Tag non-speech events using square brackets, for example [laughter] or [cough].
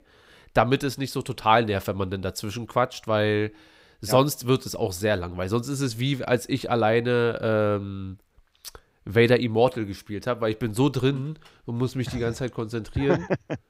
damit es nicht so total nervt, wenn man denn dazwischen quatscht, weil sonst ja. wird es auch sehr langweilig. Sonst ist es wie, als ich alleine ähm, Vader Immortal gespielt habe, weil ich bin so drin und muss mich die ganze Zeit konzentrieren. [laughs]